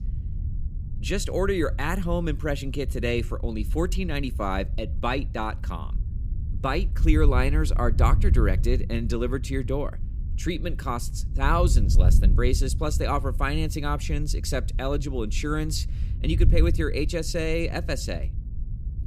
Just order your at-home impression kit today for only 14.95 at bite.com. Bite clear liners are doctor-directed and delivered to your door. Treatment costs thousands less than braces. Plus, they offer financing options, accept eligible insurance, and you could pay with your HSA, FSA.